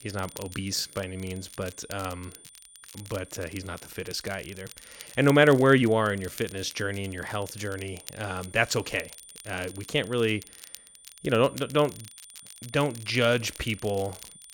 He's not obese by any means, but um, but uh, he's not the fittest guy either. And no matter where you are in your fitness journey and your health journey, um, that's okay. Uh, we can't really, you know, don't don't don't, don't judge people.